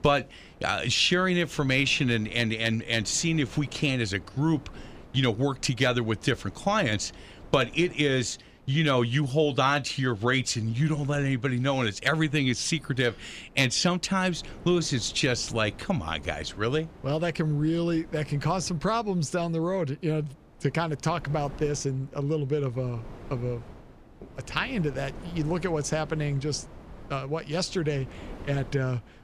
but uh, sharing information and and and and seeing if we can as a group you know work together with different clients but it is you know you hold on to your rates and you don't let anybody know and it's everything is secretive and sometimes Lewis is just like come on guys really well that can really that can cause some problems down the road you know to kind of talk about this and a little bit of a of a a tie into that you look at what's happening just uh, what yesterday at uh